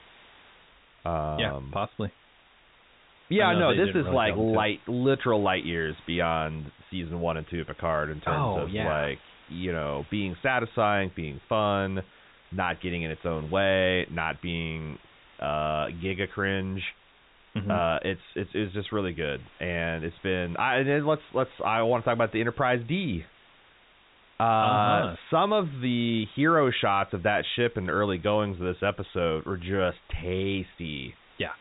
yeah, possibly. Yeah, I know, no. This is really like light, literal light years beyond season one and two of Picard in terms oh, of yeah. like you know being satisfying, being fun, not getting in its own way, not being uh, giga cringe. Mm-hmm. Uh, it's it's it's just really good, and it's been. I and then let's let's. I want to talk about the Enterprise D. Uh, uh-huh. some of the hero shots of that ship and early goings of this episode were just tasty. Yeah,